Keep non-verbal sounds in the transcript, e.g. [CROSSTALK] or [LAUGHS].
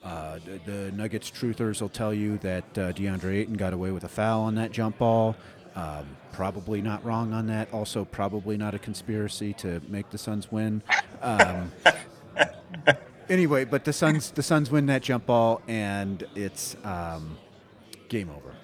the, the Nuggets truthers will tell you that uh, DeAndre Ayton got away with a foul on that jump ball. Um, probably not wrong on that. Also, probably not a conspiracy to make the Suns win. Um, [LAUGHS] Anyway, but the Suns the Suns win that jump ball, and it's um, game over.